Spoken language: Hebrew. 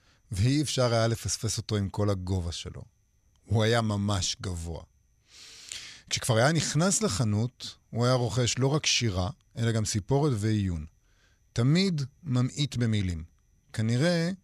ואי אפשר היה לפספס אותו עם כל הגובה שלו. הוא היה ממש גבוה. כשכבר היה נכנס לחנות, הוא היה רוכש לא רק שירה, אלא גם סיפורת ועיון. תמיד ממעיט במילים. כנראה